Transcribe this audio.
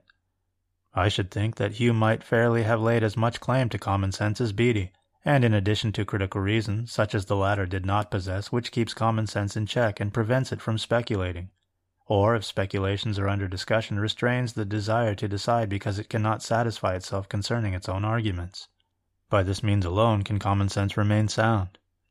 I should think that HUGH might fairly have laid as much claim to common sense as Beattie. And in addition to critical reason, such as the latter did not possess, which keeps common sense in check and prevents it from speculating. Or, if speculations are under discussion, restrains the desire to decide because it cannot satisfy itself concerning its own arguments. By this means alone can common sense remain sound.